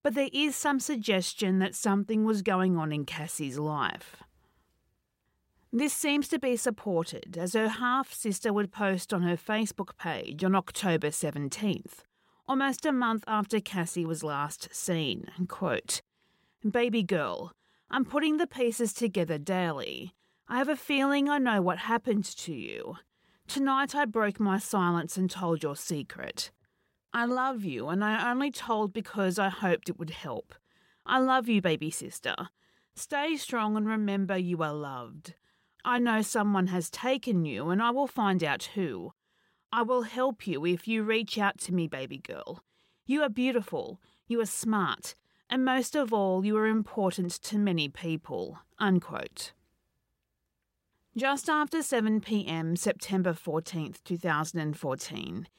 But there is some suggestion that something was going on in Cassie's life. This seems to be supported as her half sister would post on her Facebook page on October 17th, almost a month after Cassie was last seen quote, Baby girl, I'm putting the pieces together daily. I have a feeling I know what happened to you. Tonight I broke my silence and told your secret. I love you and I only told because I hoped it would help. I love you baby sister. Stay strong and remember you are loved. I know someone has taken you and I will find out who. I will help you if you reach out to me baby girl. You are beautiful. You are smart and most of all you are important to many people. Unquote. "Just after 7 p.m. September 14th, 2014.